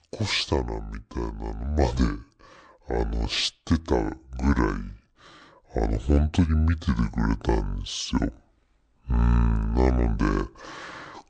越したなみたいなのまで、あの、知ってたぐらい、あの、本当に見ててくれたんですよ。うん。なので